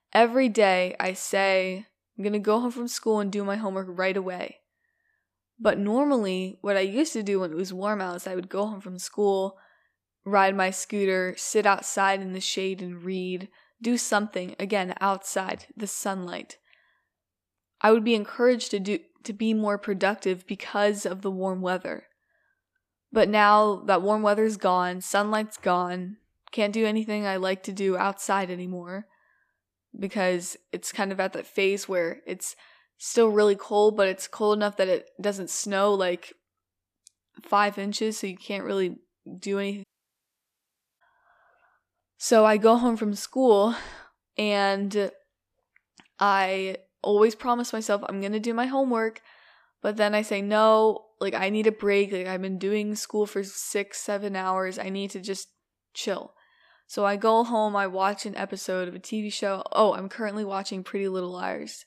every day I say, I'm going to go home from school and do my homework right away but normally what i used to do when it was warm out is i would go home from school ride my scooter sit outside in the shade and read do something again outside the sunlight. i would be encouraged to do to be more productive because of the warm weather but now that warm weather's gone sunlight's gone can't do anything i like to do outside anymore because it's kind of at that phase where it's. Still really cold, but it's cold enough that it doesn't snow like five inches, so you can't really do anything So I go home from school, and I always promise myself I'm gonna do my homework, but then I say, No, like I need a break. Like I've been doing school for six, seven hours, I need to just chill. So I go home, I watch an episode of a TV show. Oh, I'm currently watching Pretty Little Liars.